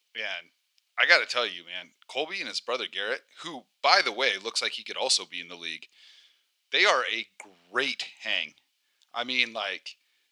And I got to tell you, man, Colby and his brother Garrett, who, by the way, looks like he could also be in the league. They are a great hang. I mean, like,